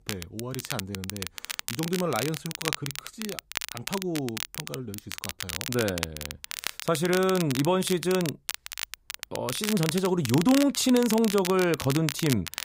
5패. 5할이 채안 되는데 이 정도면 라이온스 효과가 그리 크지 않다고 평가를 내릴 수 있을 것 같아요. 네. 사실은 이번 시즌 어 시즌 전체적으로 요동치는 성적을 거둔